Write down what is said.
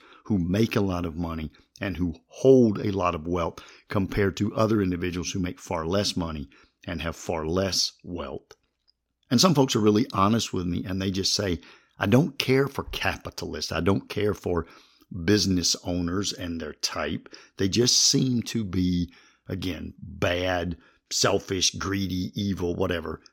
who make a lot of money and who hold a lot of wealth compared to other individuals who make far less money and have far less wealth. And some folks are really honest with me and they just say, I don't care for capitalists. I don't care for Business owners and their type. They just seem to be, again, bad, selfish, greedy, evil, whatever